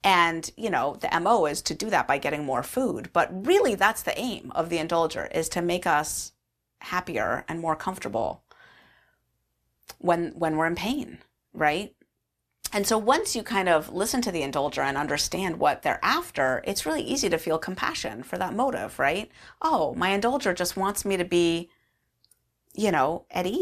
and you know the mo is to do that by getting more food but really that's the aim of the indulger is to make us happier and more comfortable when when we're in pain right and so once you kind of listen to the indulger and understand what they're after it's really easy to feel compassion for that motive right oh my indulger just wants me to be you know at